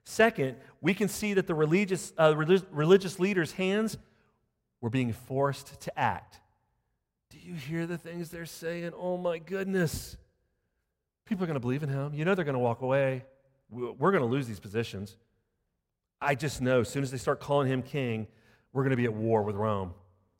second we can see that the religious uh, religious leaders hands were being forced to act do you hear the things they're saying? Oh my goodness. People are going to believe in him. You know they're going to walk away. We're going to lose these positions. I just know as soon as they start calling him king, we're going to be at war with Rome